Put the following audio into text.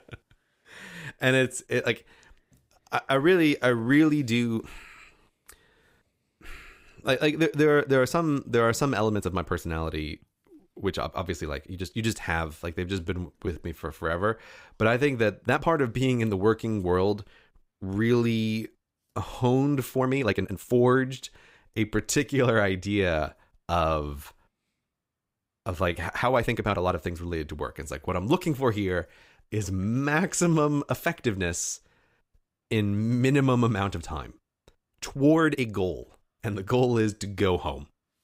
and it's it, like. I really, I really do. Like, like there, there are there are some there are some elements of my personality, which obviously, like you just you just have, like they've just been with me for forever. But I think that that part of being in the working world really honed for me, like and, and forged a particular idea of of like how I think about a lot of things related to work. It's like what I'm looking for here is maximum effectiveness. In minimum amount of time, toward a goal, and the goal is to go home,